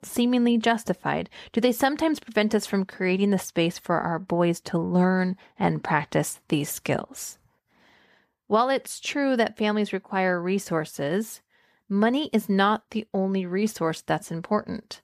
seemingly justified do they sometimes prevent us from creating the space for our boys to learn and practice these skills while it's true that families require resources money is not the only resource that's important